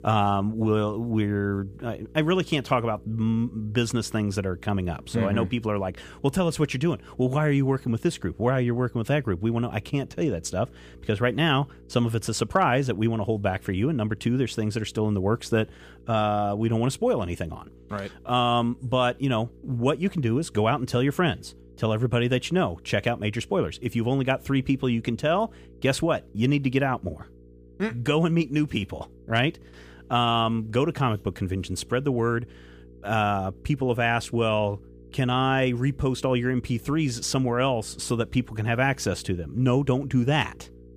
we'll, we're, I, I really can't talk about m- business things that are coming up. So mm-hmm. I know people are like, "Well, tell us what you're doing." Well, why are you working with this group? Why are you working with that group? We want to. I can't tell you that stuff because right now some of it's a surprise that we want to hold back for you. And number two, there's things that are still in the works that uh, we don't want to spoil anything on. Right. Um, but you know what you can do is go out and tell your friends, tell everybody that you know. Check out Major Spoilers. If you've only got three people you can tell, guess what? You need to get out more. Mm. Go and meet new people, right? Um, go to comic book conventions, spread the word. Uh, people have asked, well, can I repost all your MP3s somewhere else so that people can have access to them? No, don't do that,